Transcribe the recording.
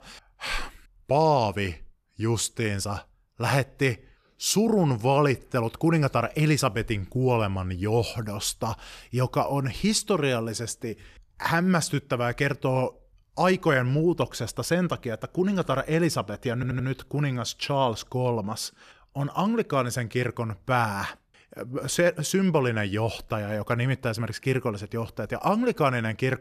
Paavi justiinsa lähetti Surun valittelut kuningatar Elisabetin kuoleman johdosta, joka on historiallisesti hämmästyttävää, kertoo aikojen muutoksesta sen takia, että kuningatar Elisabet ja nyt kuningas Charles III on anglikaanisen kirkon pää. Se symbolinen johtaja, joka nimittää esimerkiksi kirkolliset johtajat. Ja anglikaaninen